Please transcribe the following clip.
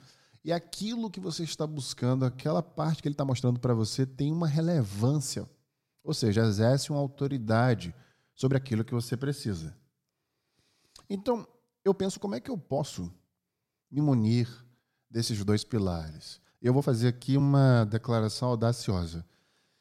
e aquilo que você está buscando, aquela parte que ele está mostrando para você, tem uma relevância, ou seja, exerce uma autoridade sobre aquilo que você precisa. Então, eu penso como é que eu posso me munir Desses dois pilares. Eu vou fazer aqui uma declaração audaciosa.